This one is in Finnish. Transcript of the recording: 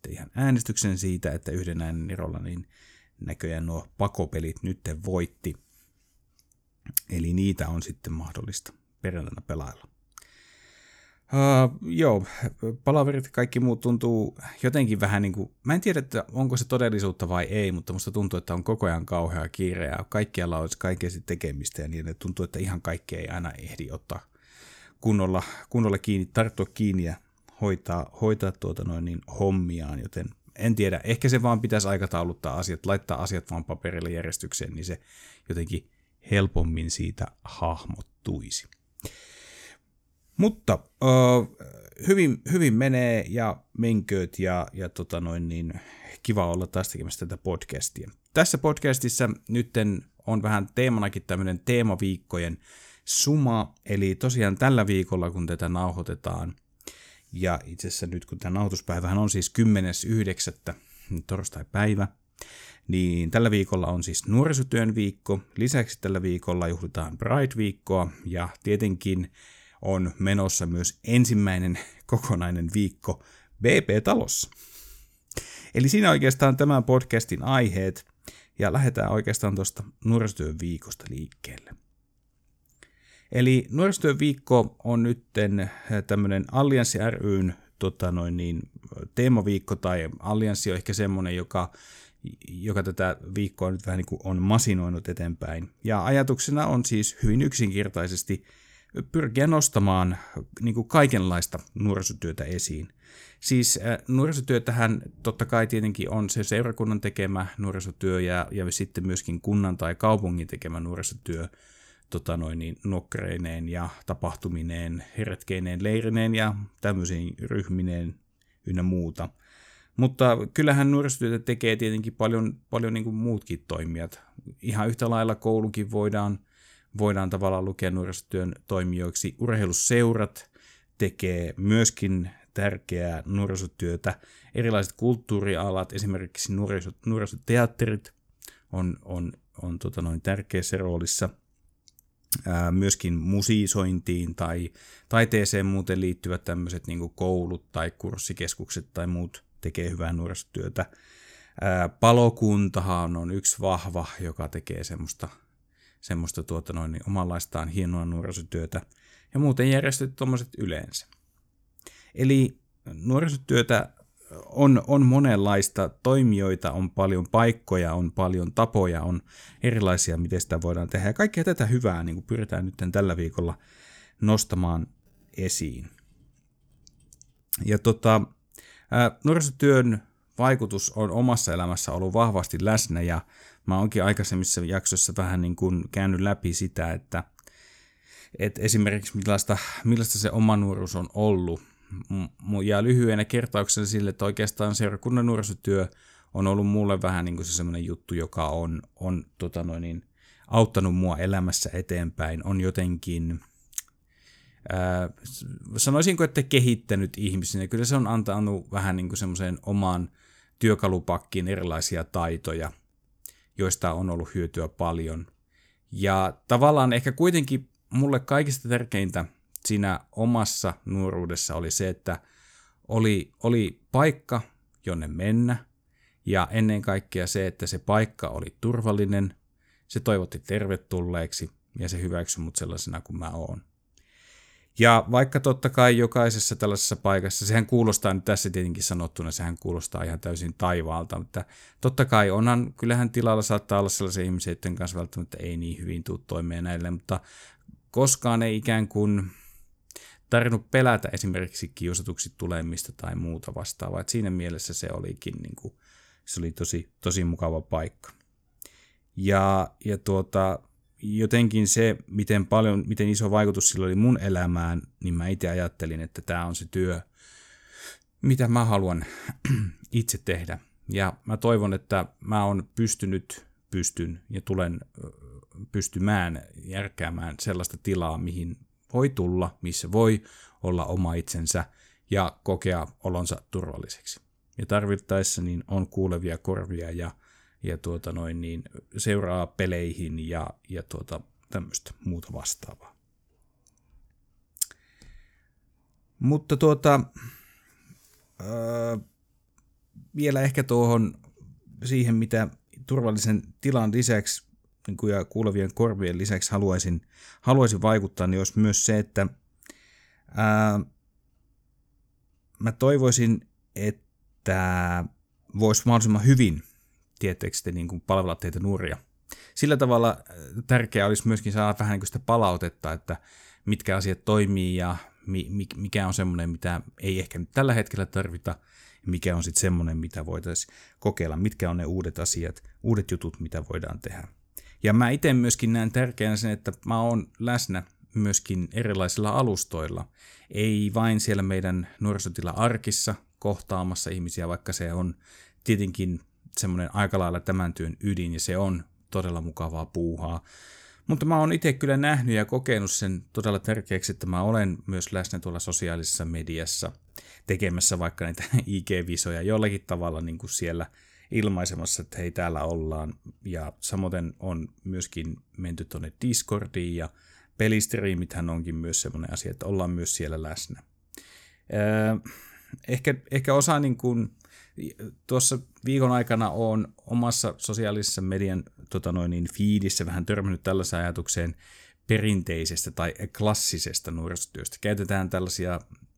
ihan äänestyksen siitä, että yhden äänen niin näköjään nuo pakopelit nyt voitti. Eli niitä on sitten mahdollista perjantaina pelailla. Uh, joo, palaverit ja kaikki muut tuntuu jotenkin vähän niin kuin, mä en tiedä, että onko se todellisuutta vai ei, mutta musta tuntuu, että on koko ajan kauhea kiire ja kaikkialla olisi kaikkea tekemistä ja niin että tuntuu, että ihan kaikkea ei aina ehdi ottaa kunnolla, kunnolla, kiinni, tarttua kiinni ja hoitaa, hoitaa tuota noin niin hommiaan, joten en tiedä, ehkä se vaan pitäisi aikatauluttaa asiat, laittaa asiat vaan paperille järjestykseen, niin se jotenkin helpommin siitä hahmottuisi. Mutta hyvin, hyvin menee ja menkööt ja, ja tota noin, niin kiva olla taas tekemässä tätä podcastia. Tässä podcastissa nyt on vähän teemanakin tämmöinen teemaviikkojen suma. Eli tosiaan tällä viikolla kun tätä nauhoitetaan, ja itse asiassa nyt kun tämä nauhoituspäivähän on siis 10.9. torstai päivä, niin tällä viikolla on siis nuorisotyön viikko, lisäksi tällä viikolla juhlitaan Bright-viikkoa ja tietenkin on menossa myös ensimmäinen kokonainen viikko BP-talossa. Eli siinä oikeastaan tämän podcastin aiheet, ja lähdetään oikeastaan tuosta nuorisotyön viikosta liikkeelle. Eli nuorisotyön viikko on nyt tämmöinen Allianssi ryn tota niin, teemaviikko, tai Allianssi on ehkä semmoinen, joka joka tätä viikkoa nyt vähän niin kuin on masinoinut eteenpäin. Ja ajatuksena on siis hyvin yksinkertaisesti pyrkiä nostamaan niin kuin kaikenlaista nuorisotyötä esiin. Siis nuorisotyötähän totta kai tietenkin on se seurakunnan tekemä nuorisotyö ja, ja sitten myöskin kunnan tai kaupungin tekemä nuorisotyö tota nokkereineen niin, ja tapahtumineen, herätkeineen leirineen ja tämmöisiin ryhmineen ynnä muuta. Mutta kyllähän nuorisotyötä tekee tietenkin paljon, paljon niin kuin muutkin toimijat. Ihan yhtä lailla koulukin voidaan voidaan tavallaan lukea nuorisotyön toimijoiksi. Urheiluseurat tekee myöskin tärkeää nuorisotyötä. Erilaiset kulttuurialat, esimerkiksi nuorisot, nuorisoteatterit, on, on, on tota noin tärkeässä roolissa. Ää, myöskin musiisointiin tai taiteeseen muuten liittyvät tämmöiset niin koulut tai kurssikeskukset tai muut tekee hyvää nuorisotyötä. Ää, palokuntahan on yksi vahva, joka tekee semmoista semmoista tuota noin niin omanlaistaan hienoa nuorisotyötä ja muuten järjestetty tuommoiset yleensä. Eli nuorisotyötä on, on monenlaista, toimijoita on paljon, paikkoja on paljon, tapoja on erilaisia, miten sitä voidaan tehdä. Ja kaikkea tätä hyvää niin kuin pyritään nyt tällä viikolla nostamaan esiin. Ja tota, nuorisotyön vaikutus on omassa elämässä ollut vahvasti läsnä ja Mä oonkin aikaisemmissa jaksoissa vähän niin käynyt läpi sitä, että, että esimerkiksi millaista, millaista se oma nuoruus on ollut. Ja lyhyenä kertauksena sille, että oikeastaan seurakunnan nuorisotyö on ollut mulle vähän niin kuin se semmoinen juttu, joka on, on tota noin, auttanut mua elämässä eteenpäin. On jotenkin, ää, sanoisinko, että kehittänyt ihmisen. Ja kyllä se on antanut vähän niin semmoiseen omaan työkalupakkiin erilaisia taitoja joista on ollut hyötyä paljon ja tavallaan ehkä kuitenkin mulle kaikista tärkeintä siinä omassa nuoruudessa oli se, että oli, oli paikka jonne mennä ja ennen kaikkea se, että se paikka oli turvallinen, se toivotti tervetulleeksi ja se hyväksyi mut sellaisena kuin mä oon. Ja vaikka totta kai jokaisessa tällaisessa paikassa, sehän kuulostaa nyt tässä tietenkin sanottuna, sehän kuulostaa ihan täysin taivaalta, mutta totta kai onhan, kyllähän tilalla saattaa olla sellaisia ihmisiä, joiden kanssa välttämättä ei niin hyvin tuu toimeen näille, mutta koskaan ei ikään kuin tarvinnut pelätä esimerkiksi kiusatuksi tulemista tai muuta vastaavaa, siinä mielessä se olikin niin kuin, se oli tosi, tosi, mukava paikka. ja, ja tuota, jotenkin se, miten, paljon, miten iso vaikutus sillä oli mun elämään, niin mä itse ajattelin, että tämä on se työ, mitä mä haluan itse tehdä. Ja mä toivon, että mä oon pystynyt, pystyn ja tulen pystymään järkäämään sellaista tilaa, mihin voi tulla, missä voi olla oma itsensä ja kokea olonsa turvalliseksi. Ja tarvittaessa niin on kuulevia korvia ja ja tuota noin niin, seuraa peleihin ja, ja tuota tämmöistä muuta vastaavaa. Mutta tuota, ää, vielä ehkä siihen, mitä turvallisen tilan lisäksi niin kuin ja kuuluvien korvien lisäksi haluaisin, haluaisin vaikuttaa, niin olisi myös se, että ää, mä toivoisin, että voisi mahdollisimman hyvin Tieteekö te niin palvella teitä nuoria? Sillä tavalla tärkeää olisi myöskin saada vähän niin sitä palautetta, että mitkä asiat toimii ja mikä on semmoinen, mitä ei ehkä nyt tällä hetkellä tarvita. Mikä on sitten semmoinen, mitä voitaisiin kokeilla. Mitkä on ne uudet asiat, uudet jutut, mitä voidaan tehdä. Ja mä itse myöskin näen tärkeänä sen, että mä oon läsnä myöskin erilaisilla alustoilla. Ei vain siellä meidän nuorisotila-arkissa kohtaamassa ihmisiä, vaikka se on tietenkin semmoinen aika lailla tämän työn ydin, ja se on todella mukavaa puuhaa. Mutta mä oon itse kyllä nähnyt ja kokenut sen todella tärkeäksi, että mä olen myös läsnä tuolla sosiaalisessa mediassa, tekemässä vaikka niitä IG-visoja jollakin tavalla niin kuin siellä ilmaisemassa, että hei, täällä ollaan, ja samoin on myöskin menty tuonne Discordiin, ja pelistriimithän onkin myös semmoinen asia, että ollaan myös siellä läsnä. Ehkä, ehkä osa niin kuin Tuossa viikon aikana olen omassa sosiaalisessa median fiilissä tuota niin, fiidissä vähän törmännyt tällaisen ajatukseen perinteisestä tai klassisesta nuorisotyöstä. Käytetään tällaisia